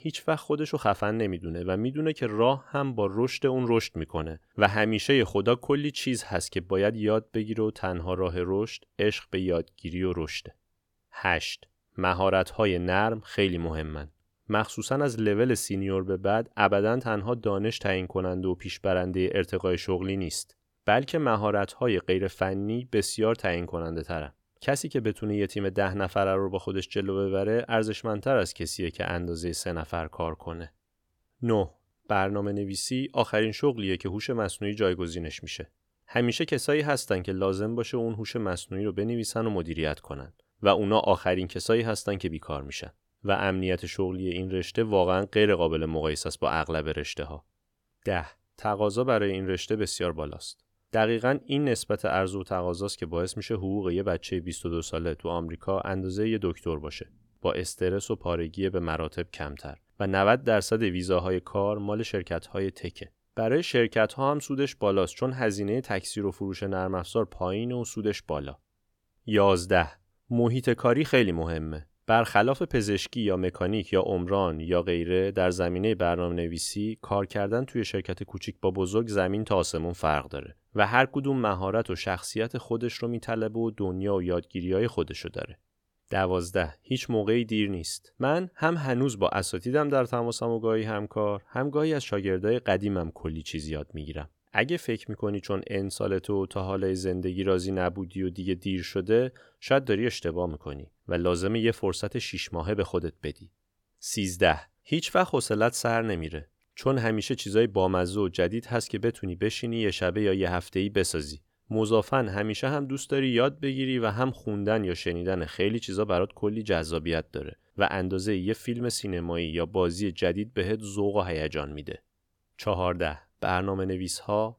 وقت رو خفن نمیدونه و میدونه که راه هم با رشد اون رشد میکنه و همیشه خدا کلی چیز هست که باید یاد بگیر و تنها راه رشد عشق به یادگیری و رشد. 8. مهارت نرم خیلی مهمن. مخصوصا از لول سینیور به بعد ابدا تنها دانش تعیین کننده و پیشبرنده ارتقای شغلی نیست، بلکه مهارت غیر فنی بسیار تعیین کننده تره. کسی که بتونه یه تیم ده نفره رو با خودش جلو ببره ارزشمندتر از کسیه که اندازه سه نفر کار کنه. 9. برنامه نویسی آخرین شغلیه که هوش مصنوعی جایگزینش میشه. همیشه کسایی هستن که لازم باشه اون هوش مصنوعی رو بنویسن و مدیریت کنن و اونا آخرین کسایی هستن که بیکار میشن و امنیت شغلی این رشته واقعا غیر قابل مقایسه با اغلب رشته ها. 10. تقاضا برای این رشته بسیار بالاست. دقیقا این نسبت ارزو و تقاضاست که باعث میشه حقوق یه بچه 22 ساله تو آمریکا اندازه یه دکتر باشه با استرس و پارگی به مراتب کمتر و 90 درصد ویزاهای کار مال شرکت تکه برای شرکتها هم سودش بالاست چون هزینه تکسیر و فروش نرم افزار پایین و سودش بالا 11 محیط کاری خیلی مهمه برخلاف پزشکی یا مکانیک یا عمران یا غیره در زمینه برنامه نویسی کار کردن توی شرکت کوچیک با بزرگ زمین تا آسمون فرق داره و هر کدوم مهارت و شخصیت خودش رو میطلبه و دنیا و یادگیری های خودش رو داره. دوازده هیچ موقعی دیر نیست. من هم هنوز با اساتیدم در تماس و گاهی همکار هم گاهی از شاگردای قدیمم کلی چیزی یاد میگیرم. اگه فکر میکنی چون ان تو تا حالا زندگی راضی نبودی و دیگه دیر شده شاید داری اشتباه میکنی و لازمه یه فرصت شیش ماهه به خودت بدی. سیزده هیچ وقت حوصلت سر نمیره چون همیشه چیزای بامزه و جدید هست که بتونی بشینی یه شبه یا یه هفته‌ای بسازی. مزافن همیشه هم دوست داری یاد بگیری و هم خوندن یا شنیدن خیلی چیزا برات کلی جذابیت داره و اندازه یه فیلم سینمایی یا بازی جدید بهت ذوق و هیجان میده. 14 برنامه نویس ها